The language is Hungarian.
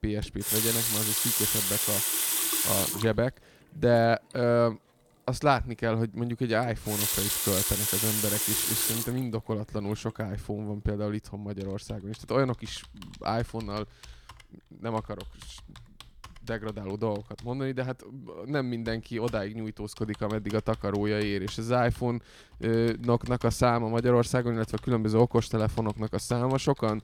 PSP-t vegyenek, ma azért szűkösebbek a, a zsebek, de ö, azt látni kell, hogy mondjuk egy iPhone-okra is költenek az emberek, és, és szerintem indokolatlanul sok iPhone van például itthon Magyarországon is. Tehát olyanok is iPhone-nal nem akarok degradáló dolgokat mondani, de hát nem mindenki odáig nyújtózkodik, ameddig a takarója ér, és az iPhone-nak a száma Magyarországon, illetve a különböző okostelefonoknak a száma, sokan